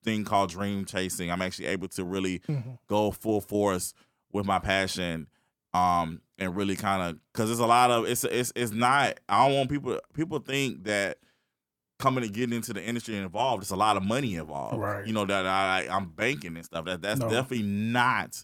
thing called dream chasing i'm actually able to really mm-hmm. go full force with my passion um, and really kind of because it's a lot of it's, it's it's not i don't want people people think that coming and getting into the industry and involved it's a lot of money involved right you know that i i'm banking and stuff that that's no. definitely not